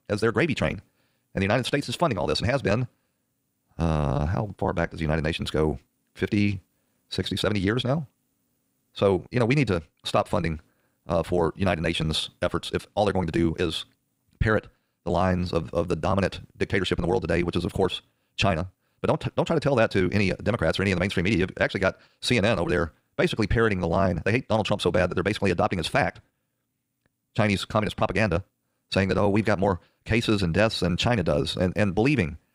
as their gravy train, and the United States is funding all this and has been. Uh, how far back does the United Nations go? Fifty. 60, 70 years now. So, you know, we need to stop funding uh, for United Nations efforts if all they're going to do is parrot the lines of, of the dominant dictatorship in the world today, which is, of course, China. But don't, t- don't try to tell that to any uh, Democrats or any of the mainstream media. You've actually got CNN over there basically parroting the line they hate Donald Trump so bad that they're basically adopting as fact Chinese communist propaganda saying that oh we've got more cases and deaths than China does and and believing